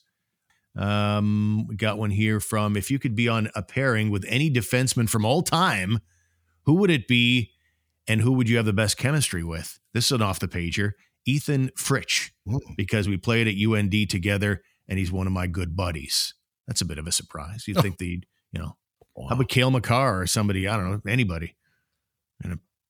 Um, we got one here from If you could be on a pairing with any defenseman from all time, who would it be and who would you have the best chemistry with? This is an off the pager. Ethan Fritch, Ooh. because we played at UND together, and he's one of my good buddies. That's a bit of a surprise. You'd think oh. the, you know, wow. how about Kale McCarr or somebody? I don't know anybody. I'm gonna